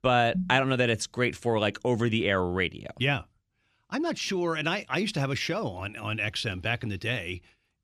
but i don't know that it's great for like over the air radio yeah i'm not sure and I, I used to have a show on on x-m back in the day